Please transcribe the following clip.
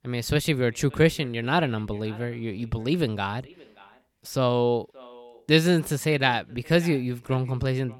I mean, especially if you're a true Christian, you're not an unbeliever. You you believe in God, so. This isn't to say that because you have grown complacent